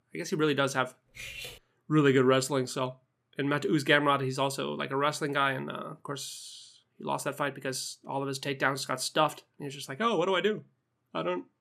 I guess he really does have really good wrestling. So in Matt Gamrad, he's also like a wrestling guy, and uh, of course he lost that fight because all of his takedowns just got stuffed. And he's just like, "Oh, what do I do? I don't.